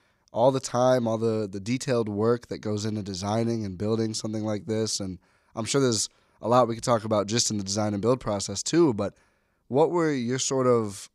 All the time, all the, the detailed work that goes into designing and building something like this. And I'm sure there's a lot we could talk about just in the design and build process, too. But what were your sort of